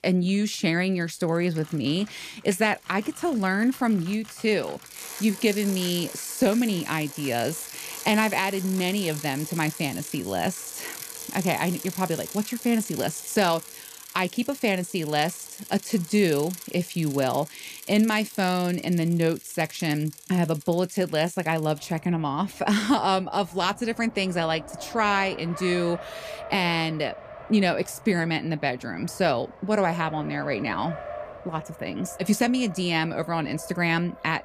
and you sharing your stories with me is that I get to learn from you too. You've given me so many ideas and I've added many of them to my fantasy list. Okay, I you're probably like what's your fantasy list? So I keep a fantasy list, a to do, if you will, in my phone in the notes section. I have a bulleted list. Like, I love checking them off um, of lots of different things I like to try and do and, you know, experiment in the bedroom. So, what do I have on there right now? Lots of things. If you send me a DM over on Instagram at